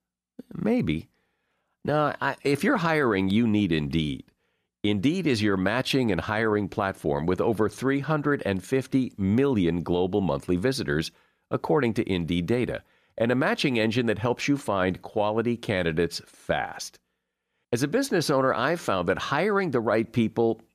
Maybe. Now, I, if you're hiring, you need indeed. Indeed is your matching and hiring platform with over 350 million global monthly visitors, according to Indeed data, and a matching engine that helps you find quality candidates fast. As a business owner, I've found that hiring the right people,